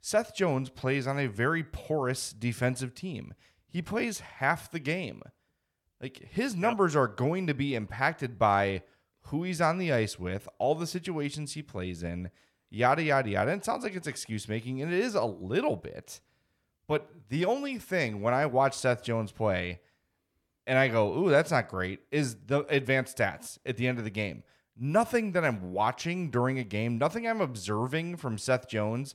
Seth Jones plays on a very porous defensive team. He plays half the game. Like his numbers are going to be impacted by who he's on the ice with, all the situations he plays in. Yada, yada, yada. It sounds like it's excuse making, and it is a little bit. But the only thing when I watch Seth Jones play and I go, Ooh, that's not great, is the advanced stats at the end of the game. Nothing that I'm watching during a game, nothing I'm observing from Seth Jones,